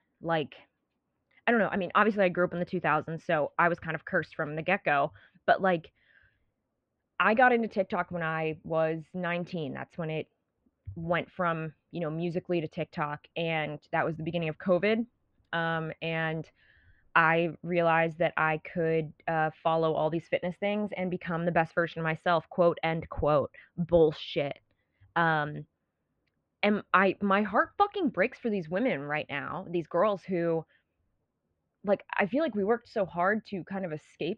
like, I don't know. I mean, obviously, I grew up in the 2000s, so I was kind of cursed from the get go, but like, I got into TikTok when I was 19. That's when it went from you know musically to TikTok and that was the beginning of covid um and i realized that i could uh follow all these fitness things and become the best version of myself quote end quote bullshit um and i my heart fucking breaks for these women right now these girls who like i feel like we worked so hard to kind of